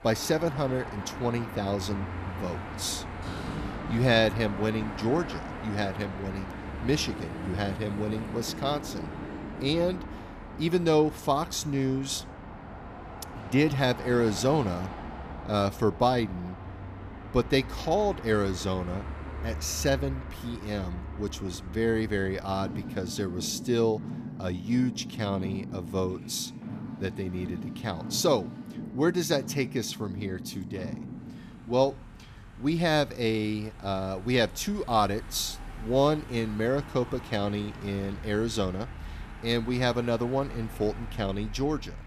by 720,000 votes. you had him winning georgia. you had him winning michigan. you had him winning wisconsin. And even though Fox News did have Arizona uh, for Biden, but they called Arizona at 7 p.m., which was very, very odd because there was still a huge county of votes that they needed to count. So, where does that take us from here today? Well, we have, a, uh, we have two audits, one in Maricopa County in Arizona. And we have another one in Fulton County, Georgia.